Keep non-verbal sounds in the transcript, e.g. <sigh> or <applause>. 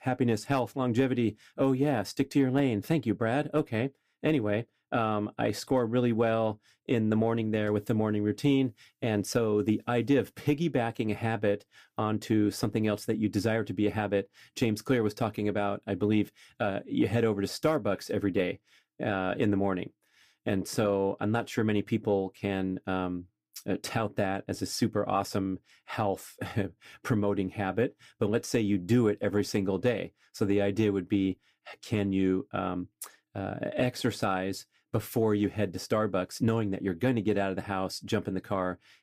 happiness, health, longevity. Oh yeah, stick to your lane. Thank you, Brad. Okay. Anyway, um, I score really well in the morning there with the morning routine. And so the idea of piggybacking a habit onto something else that you desire to be a habit, James Clear was talking about, I believe, uh, you head over to Starbucks every day uh, in the morning. And so I'm not sure many people can um, uh, tout that as a super awesome health <laughs> promoting habit, but let's say you do it every single day. So the idea would be can you? Um, uh, exercise before you head to Starbucks, knowing that you 're going to get out of the house, jump in the car,